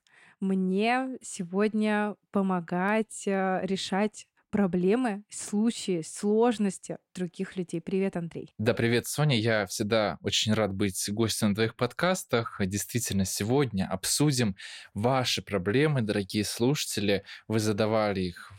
мне сегодня помогать решать проблемы, случаи, сложности. Других людей. Привет, Андрей. Да, привет, Соня. Я всегда очень рад быть гостем на твоих подкастах. Действительно, сегодня обсудим ваши проблемы, дорогие слушатели. Вы задавали их